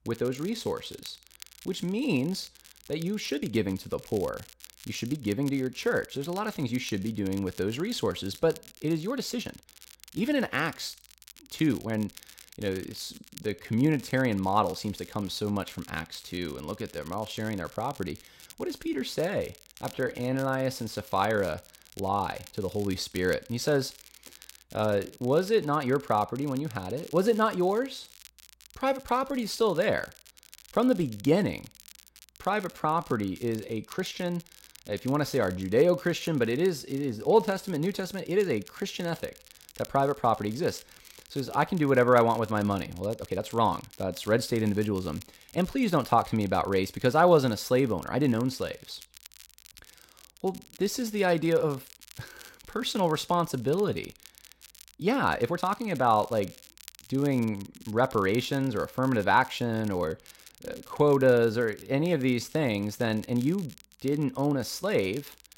with those resources which means that you should be giving to the poor you should be giving to your church there's a lot of things you should be doing with those resources but it is your decision even in acts 2 when you know the communitarian model seems to come so much from acts 2 and look at them all sharing their property what does peter say after Ananias and Sapphira lie to the Holy Spirit, and he says, uh, "Was it not your property when you had it? Was it not yours? Private property is still there from the beginning. Private property is a Christian—if you want to say our Judeo-Christian—but it is it is Old Testament, New Testament. It is a Christian ethic that private property exists. So says I can do whatever I want with my money. Well, that, okay, that's wrong. That's red state individualism. And please don't talk to me about race because I wasn't a slave owner. I didn't own slaves." Well, this is the idea of personal responsibility. Yeah, if we're talking about like doing reparations or affirmative action or uh, quotas or any of these things, then, and you didn't own a slave,